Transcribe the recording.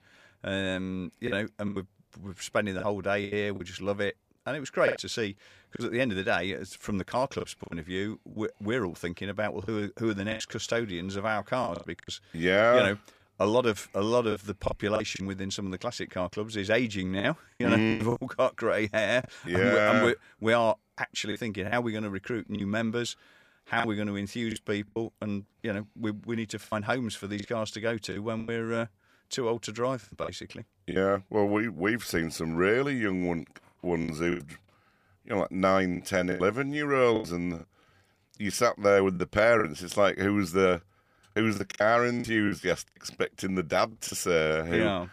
um, you know, and we're we're spending the whole day here. We just love it. And it was great to see, because at the end of the day, from the car clubs' point of view, we're, we're all thinking about well, who are, who are the next custodians of our cars? Because yeah, you know, a lot of a lot of the population within some of the classic car clubs is aging now. You know, mm. we've all got grey hair, yeah. and, we're, and we're, we are actually thinking how we're we going to recruit new members, how are we're going to enthuse people, and you know, we we need to find homes for these cars to go to when we're uh, too old to drive them, basically. Yeah, well, we we've seen some really young ones. Ones who've, you know, like nine, ten, eleven-year-olds, and you sat there with the parents. It's like who's the, who's the car just expecting the dad to say, who, "Yeah,"